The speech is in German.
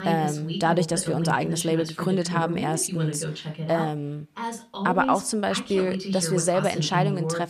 Ähm, dadurch, dass wir unser eigenes Label gegründet haben, erstens. Ähm, aber auch zum Beispiel, dass wir selber Entscheidungen